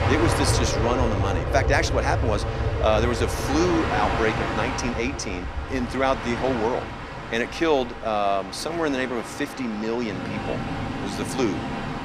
it was just just run on the money. In fact, actually, what happened was uh, there was a flu outbreak of 1918 in throughout the whole world, and it killed um, somewhere in the neighborhood of 50 million people. It was the flu,